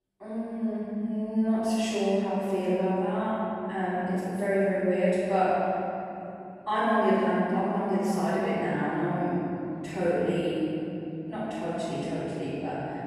mm, not so sure how I feel about that. Um, it's very, very weird. But I'm on the other hand, I'm on the other side of it now. And I'm totally, not totally, totally, but